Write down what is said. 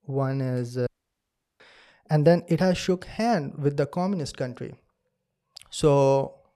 one is uh, and then it has shook hand with the communist country. So